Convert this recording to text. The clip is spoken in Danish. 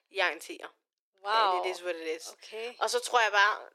Jeg er en tiger. Wow. Det er det, det Og så tror jeg bare,